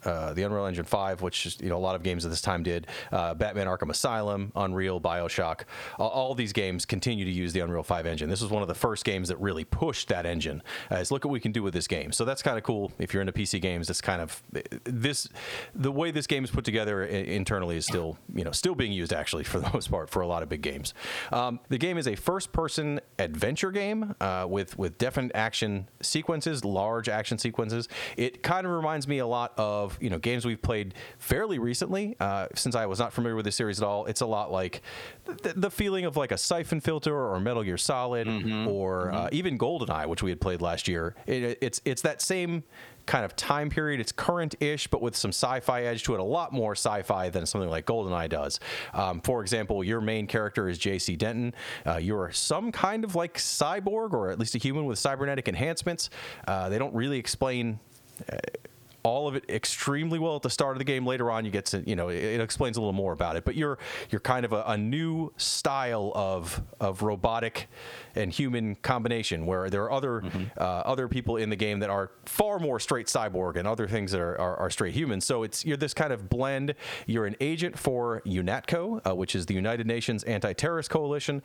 Uh, the Unreal Engine Five, which you know a lot of games at this time did, uh, Batman: Arkham Asylum, Unreal, Bioshock, all these games continue to use the Unreal Five engine. This was one of the first games that really pushed that engine. It's look what we can do with this game. So that's kind of cool. If you're into PC games, it's kind of this. The way this game is put together internally is still you know still being used actually for the most part for a lot of big games. Um, the game is a first-person adventure game uh, with with definite action sequences, large action sequences. It kind of reminds me a lot of. Of, you know, games we've played fairly recently. Uh, since I was not familiar with the series at all, it's a lot like th- the feeling of like a Siphon Filter or Metal Gear Solid, mm-hmm. or mm-hmm. Uh, even GoldenEye, which we had played last year. It, it's it's that same kind of time period. It's current ish, but with some sci-fi edge to it. A lot more sci-fi than something like GoldenEye does. Um, for example, your main character is JC Denton. Uh, you're some kind of like cyborg, or at least a human with cybernetic enhancements. Uh, they don't really explain all of it extremely well at the start of the game later on you get to, you know it explains a little more about it but you're you're kind of a, a new style of of robotic and human combination where there are other mm-hmm. uh, other people in the game that are Far more straight cyborg and other things that are, are, are straight humans. So it's you're this kind of blend. You're an agent for Unatco, uh, which is the United Nations Anti-Terrorist Coalition.